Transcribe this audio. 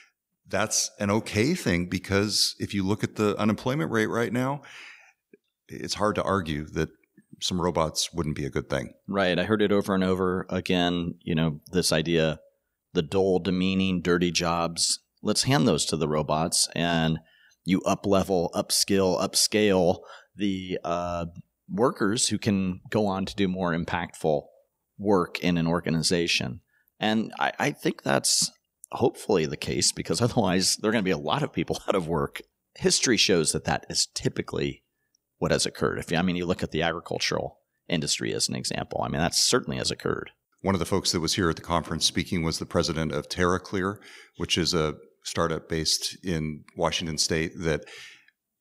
that's an okay thing because if you look at the unemployment rate right now, it's hard to argue that some robots wouldn't be a good thing. Right. I heard it over and over again. You know, this idea. The dull, demeaning, dirty jobs. Let's hand those to the robots, and you up-level, uplevel, upskill, upscale the uh, workers who can go on to do more impactful work in an organization. And I, I think that's hopefully the case, because otherwise there are going to be a lot of people out of work. History shows that that is typically what has occurred. If you, I mean, you look at the agricultural industry as an example. I mean, that certainly has occurred. One of the folks that was here at the conference speaking was the president of TerraClear, which is a startup based in Washington State that